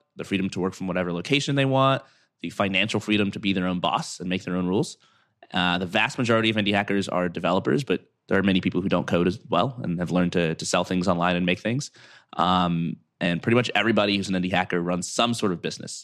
the freedom to work from whatever location they want, the financial freedom to be their own boss and make their own rules. Uh, the vast majority of indie hackers are developers, but there are many people who don't code as well and have learned to to sell things online and make things. Um, and pretty much everybody who's an indie hacker runs some sort of business